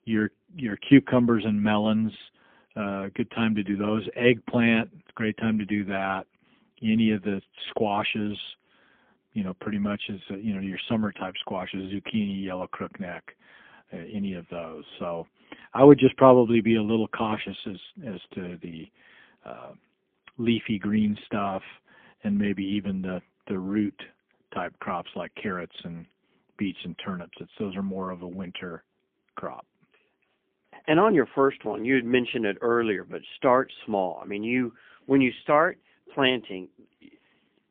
your your cucumbers and melons. Uh, good time to do those. Eggplant, great time to do that. Any of the squashes, you know, pretty much is, uh, you know, your summer type squashes, zucchini, yellow crookneck, uh, any of those. So I would just probably be a little cautious as, as to the uh, leafy green stuff and maybe even the, the root type crops like carrots and beets and turnips. It's, those are more of a winter crop. And on your first one, you had mentioned it earlier, but start small. I mean, you when you start planting,